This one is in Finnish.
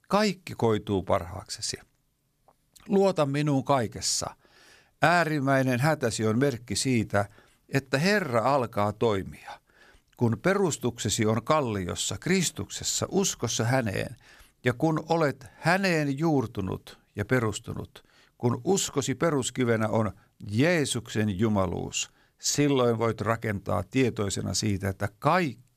kaikki koituu parhaaksesi. Luota minuun kaikessa – äärimmäinen hätäsi on merkki siitä, että Herra alkaa toimia. Kun perustuksesi on kalliossa, Kristuksessa, uskossa häneen, ja kun olet häneen juurtunut ja perustunut, kun uskosi peruskivenä on Jeesuksen jumaluus, silloin voit rakentaa tietoisena siitä, että